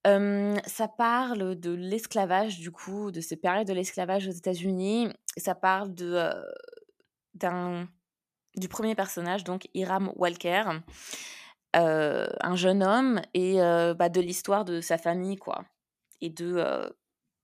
ça parle de l'esclavage, du coup, de ces périodes de l'esclavage aux États-Unis. Ça parle de, euh, d'un du premier personnage, donc Hiram Walker, euh, un jeune homme, et euh, bah, de l'histoire de sa famille, quoi. Et de euh,